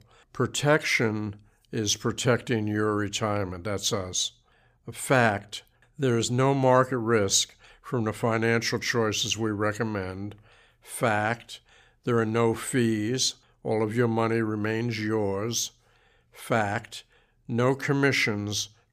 Protection is protecting your retirement. that's us. fact. there is no market risk from the financial choices we recommend. fact. there are no fees. all of your money remains yours. fact. no commissions